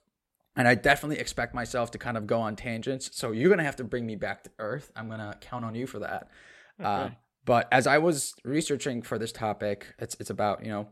and i definitely expect myself to kind of go on tangents so you're going to have to bring me back to earth i'm going to count on you for that okay. uh, but as i was researching for this topic it's, it's about you know